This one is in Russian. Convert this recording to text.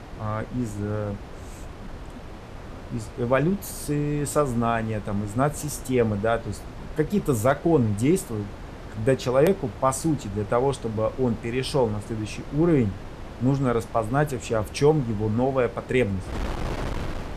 из, из эволюции сознания, там, из надсистемы. Да, то есть какие-то законы действуют, когда человеку, по сути, для того, чтобы он перешел на следующий уровень, нужно распознать вообще, а в чем его новая потребность.